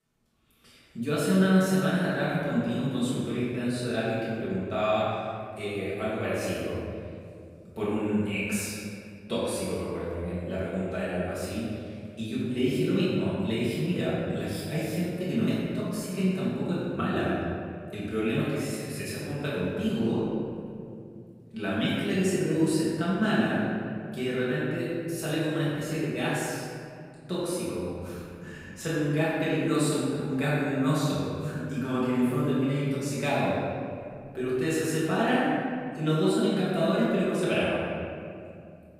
Yo hace unas semanas atrás respondí a un consultorio intenso de alguien que me preguntaba eh, algo parecido por un ex tóxico, me acuerdo, que la pregunta era algo así. Y yo le dije lo mismo, le dije, mira, la, hay gente que no es tóxica ni tampoco es mala. El problema es que si se, si se junta contigo, la mezcla que se produce es tan mala que de repente sale como una especie de gas tóxico. sale un gas peligroso, un, un gas venenoso y como que en el fondo termina intoxicado. Pero ustedes se separan y los dos son encantadores pero por separado.